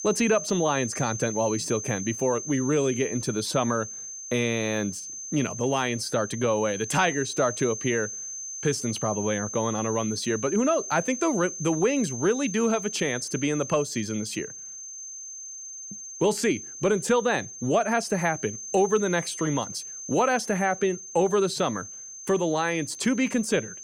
let's eat up some Lions content while we still can before we really get into the summer and you know the Lions start to go away, the Tigers start to appear. Pistons probably aren't going on a run this year, but who knows? I think the, the Wings really do have a chance to be in the postseason this year. We'll see. But until then, what has to happen over the next three months? What has to happen over the summer for the Lions to be considered